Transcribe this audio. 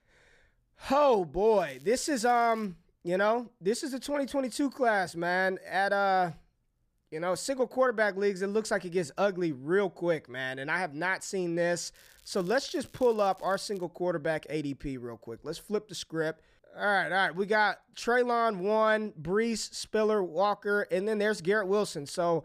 Oh boy. This is um, you know, this is a 2022 class, man, at uh you know, single quarterback leagues, it looks like it gets ugly real quick, man. And I have not seen this. So let's just pull up our single quarterback ADP real quick. Let's flip the script. All right, all right. We got Treylon one, Brees, Spiller, Walker, and then there's Garrett Wilson. So